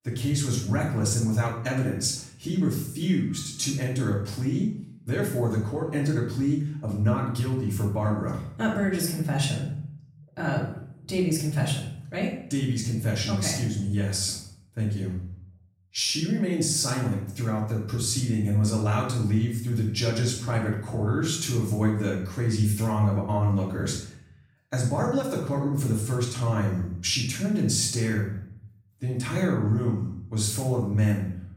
The case was reckless and without evidence. He refused to enter a plea. Therefore, the court entered a plea of not guilty for Barbara. Not Burge's confession. Uh, Davy's confession, right? Davy's confession, okay. excuse me, yes. Thank you. She remained silent throughout the proceeding and was allowed to leave through the judge's private quarters to avoid the crazy throng of onlookers. As Barb left the courtroom for the first time, she turned and stared. The entire room was full of men